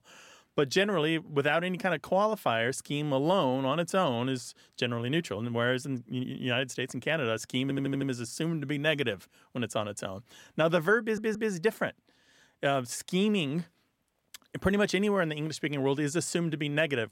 But generally, without any kind of qualifier, scheme alone on its own is generally neutral. whereas in the United States and Canada, scheme is assumed to be negative when it's on its own. Now the verb is different. Uh, scheming pretty much anywhere in the English-speaking world is assumed to be negative,